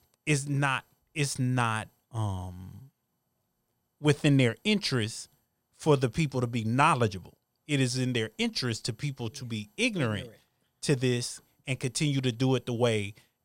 not it's not um within their interest for the people to be knowledgeable. It is in their interest to people to be ignorant, ignorant. to this and continue to do it the way